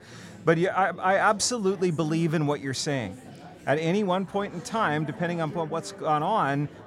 But yeah, I, I absolutely believe in what you're saying. At any one point in time, depending on what's gone on,